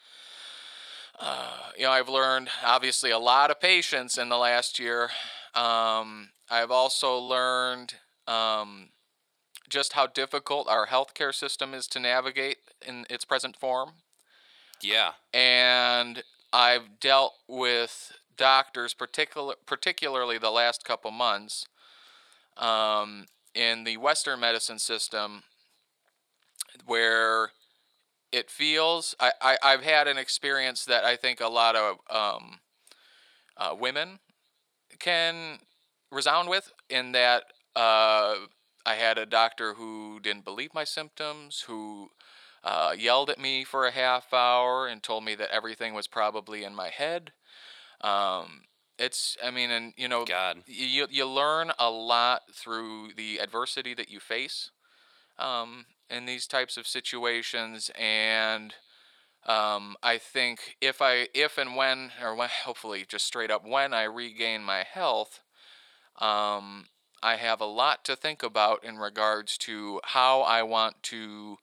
Uh, you know, I've learned obviously a lot of patience in the last year. Um, I've also learned um, just how difficult our healthcare system is to navigate in its present form. Yeah, and I've dealt with doctors particular particularly the last couple months. Um, In the Western medicine system, where it feels—I—I've I, had an experience that I think a lot of um, uh, women can resound with. In that, uh, I had a doctor who didn't believe my symptoms, who uh, yelled at me for a half hour and told me that everything was probably in my head. Um, it's, I mean, and, you know, God. You, you learn a lot through the adversity that you face um, in these types of situations. And um, I think if I, if and when, or when, hopefully just straight up when I regain my health, um, I have a lot to think about in regards to how I want to